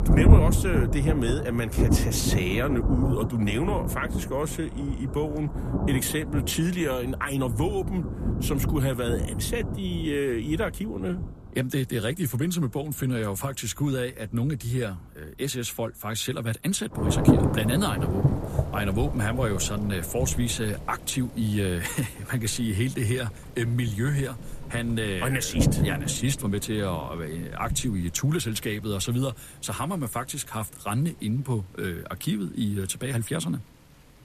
du nævner jo også det her med, at man kan tage sagerne ud, og du nævner faktisk også i, i bogen et eksempel tidligere, en Ejner Våben, som skulle have været ansat i, i et arkiverne. Jamen, det, det er rigtigt. I forbindelse med bogen finder jeg jo faktisk ud af, at nogle af de her æ, SS-folk faktisk selv har været ansat på Rigsarkivet. Blandt andet Ejner Våben. Ejner Våben, han var jo sådan forholdsvis aktiv i, æ, man kan sige, hele det her æ, miljø her. Han, æ, og en nazist. Ja, nazist var med til at være aktiv i tuleselskabet osv. og så videre. Så ham har man faktisk haft rende inde på æ, arkivet i æ, tilbage i 70'erne.